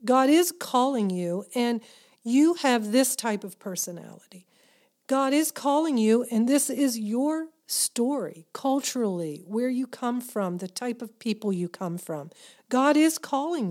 God is calling you and you have this type of personality. God is calling you and this is your. Story, culturally, where you come from, the type of people you come from. God is calling